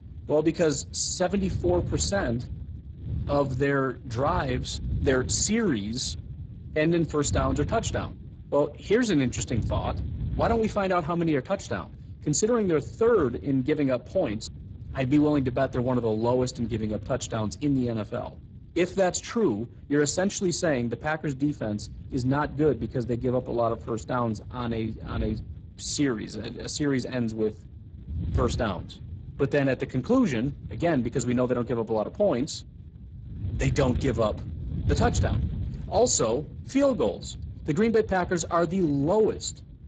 Well, because seventy-four percent of their drives, their series." End in first downs or touchdowns. Well, here's an interesting thought. Why don't we find out how many are touchdowns? Considering they're third in giving up points, I'd be willing to bet they're one of the lowest in giving up touchdowns in the NFL. If that's true, you're essentially saying the Packers' defense is not good because they give up a lot of first downs on a on a series. A, a series ends with first downs. But then at the conclusion, again, because we know they don't give up a lot of points, they don't give up the touchdown. Also, field goals. The Green Bay Packers are the lowest